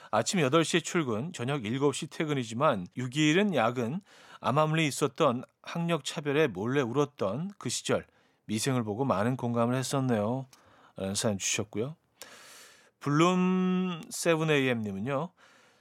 아침 8시에 출근, 저녁 7시 퇴근이지만 6일은 야근. 암암우리 있었던 학력차별에 몰래 울었던 그 시절. 미생을 보고 많은 공감을 했었네요. 라는 사연 주셨고요. 블룸 세 AM님은요.